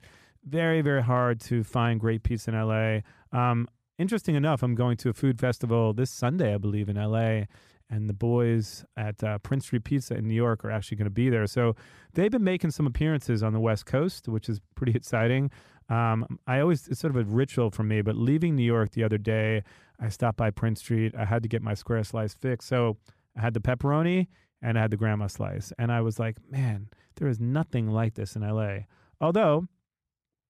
very, very hard to find great pizza in LA. Um, interesting enough, I'm going to a food festival this Sunday, I believe, in LA. And the boys at uh, Prince Street Pizza in New York are actually going to be there. So they've been making some appearances on the West Coast, which is pretty exciting. Um, I always, it's sort of a ritual for me, but leaving New York the other day, I stopped by Prince Street. I had to get my square slice fixed. So I had the pepperoni. And I had the grandma slice. And I was like, man, there is nothing like this in L.A. Although,